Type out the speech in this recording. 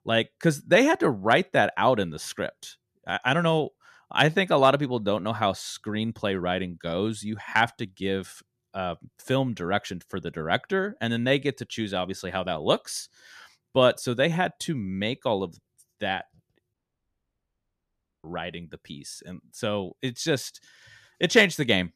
like, cause they had to write that out in the script. I, I don't know. I think a lot of people don't know how screenplay writing goes. You have to give, uh, film direction for the director, and then they get to choose obviously how that looks. But so they had to make all of that were writing the piece. And so it's just, it changed the game,